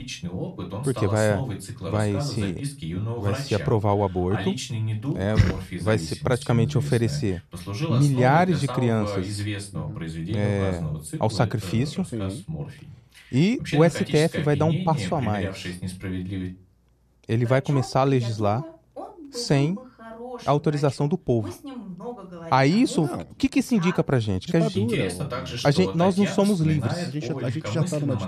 Porque vai vai se vai se aprovar o aborto. É, vai ser praticamente oferecer milhares de crianças uhum. é, ao sacrifício sim. e o STF vai dar um passo a mais ele vai começar a legislar sem autorização do povo a isso não, o que que se indica para gente, ditadura, que a, gente a gente nós não somos livres a gente a, a gente já tá numa